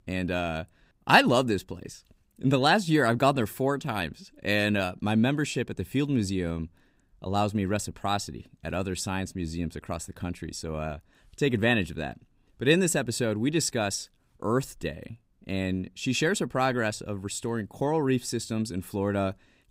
and uh, i love this place in the last year i've gone there four times and uh, my membership at the field museum allows me reciprocity at other science museums across the country so uh, take advantage of that but in this episode we discuss earth day and she shares her progress of restoring coral reef systems in florida